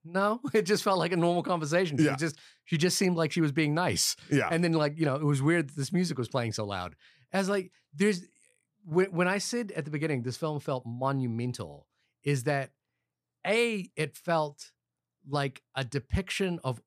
no, it just felt like a normal conversation. Yeah. She just she just seemed like she was being nice. Yeah. And then like, you know, it was weird that this music was playing so loud. As like there's when I said at the beginning this film felt monumental is that a it felt like a depiction of